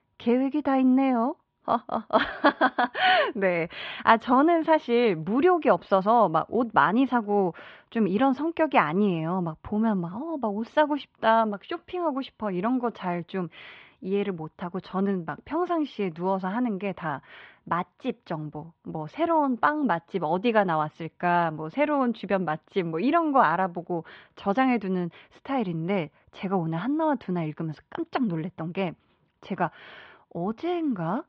계획이 다 있네요. 네. 아, 저는 사실, 무력이 없어서, 막, 옷 많이 사고, 좀, 이런 성격이 아니에요. 막, 보면, 막, 어, 막, 옷 사고 싶다, 막, 쇼핑하고 싶어, 이런 거잘 좀, 이해를 못 하고, 저는 막, 평상시에 누워서 하는 게 다, 맛집 정보. 뭐, 새로운 빵 맛집, 어디가 나왔을까, 뭐, 새로운 주변 맛집, 뭐, 이런 거 알아보고, 저장해두는 스타일인데, 제가 오늘, 한나와 두나 읽으면서 깜짝 놀랬던 게, 제가, 어제인가?